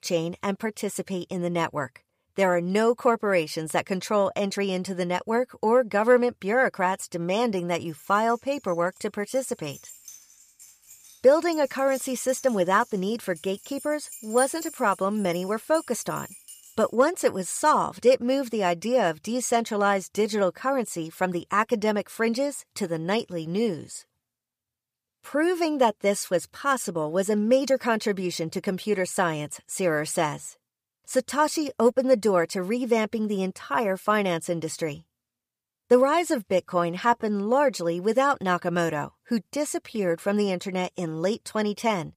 and participate in the network. There are no corporations that control entry into the network or government bureaucrats demanding that you file paperwork to participate. Building a currency system without the need for gatekeepers wasn't a problem many were focused on, but once it was solved, it moved the idea of decentralized digital currency from the academic fringes to the nightly news. Proving that this was possible was a major contribution to computer science, Searer says. Satoshi opened the door to revamping the entire finance industry. The rise of Bitcoin happened largely without Nakamoto, who disappeared from the internet in late 2010,